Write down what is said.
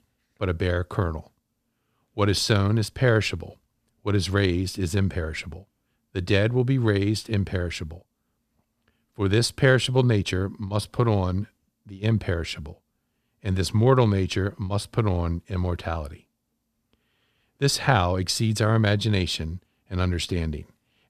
but a bare kernel. What is sown is perishable, what is raised is imperishable. The dead will be raised imperishable. For this perishable nature must put on the imperishable, and this mortal nature must put on immortality. This how exceeds our imagination and understanding,